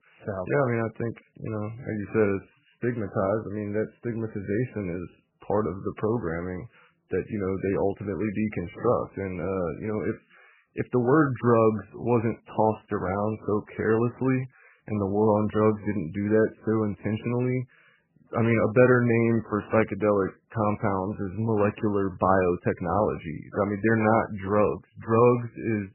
so yeah i mean i think you know like you said it's stigmatized i mean that stigmatization is part of the programming that you know they ultimately deconstruct and uh, you know if if the word drugs wasn't tossed around so carelessly and the war on drugs mm-hmm. didn't do that so intentionally I mean, a better name for psychedelic compounds is molecular biotechnology. I mean, they're not drugs. Drugs is,